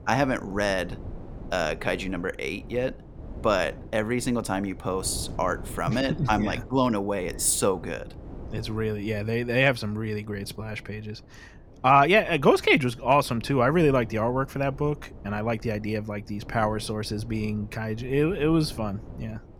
I haven't read uh Kaiju Number 8 yet, but every single time you post art from it, yeah. I'm like blown away. It's so good. It's really yeah, they they have some really great splash pages. Uh yeah, Ghost Cage was awesome too. I really liked the artwork for that book, and I liked the idea of like these power sources being Kaiju. Kind of, it, it was fun. Yeah,